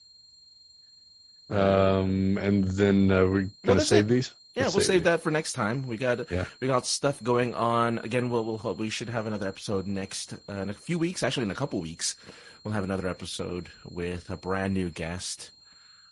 Um, And then uh, we're going no, to save dead. these? Yeah, Let's we'll say, save that for next time. We got yeah. we got stuff going on. Again, we'll, we'll hope we should have another episode next uh, in a few weeks, actually in a couple weeks. We'll have another episode with a brand new guest.